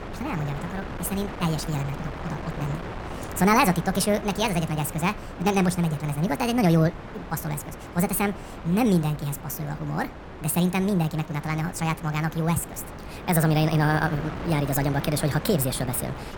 és nem elmondja, amit akarok, hiszen én teljes figyelemmel tudok odal ott lenni. Szóval nála ez a titok, és ő neki ez az egyetlen egy eszköze, vagy nem, nem, bocs, nem egyetlen, ez nem igaz, de ez egy nagyon jól passzoló eszköz. Hozzáteszem, nem mindenkihez passzol jól a humor, de szerintem mindenki meg tudná találni a saját magának jó eszközt. Ez az, amire én, én a, a, jár így az agyamba a kérdés, hogy ha képzésről beszélünk,